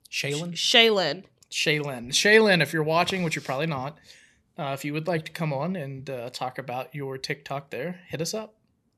Shaylin. Sh- Shaylin. Shaylin. Shaylin. If you're watching, which you're probably not, uh, if you would like to come on and uh, talk about your TikTok, there, hit us up.